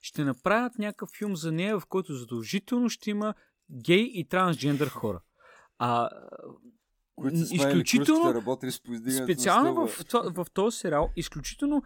ще направят някакъв филм за нея, в който задължително ще има гей и трансгендър хора. А, които изключително и Специално в, в, в този сериал, изключително